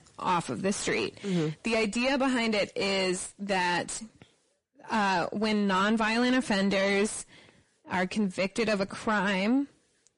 off of the street mm-hmm. the idea behind it is that uh, when non-violent offenders are convicted of a crime